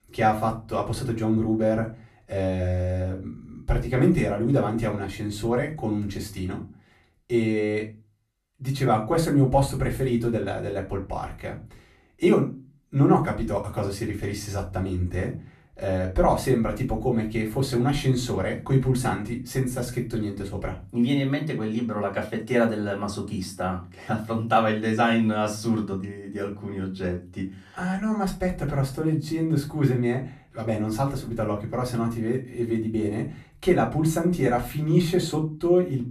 che ha, fatto, ha postato John Gruber, eh, praticamente era lui davanti a un ascensore con un cestino e diceva questo è il mio posto preferito della, dell'Apple Park. Io non ho capito a cosa si riferisse esattamente. Eh, però sembra tipo come che fosse un ascensore con i pulsanti senza scritto niente sopra. Mi viene in mente quel libro, La caffettiera del masochista, che affrontava il design assurdo di, di alcuni oggetti. Ah no, ma aspetta, però sto leggendo, scusami. Eh. Vabbè, non salta subito all'occhio, però se no ti vedi bene che la pulsantiera finisce sotto il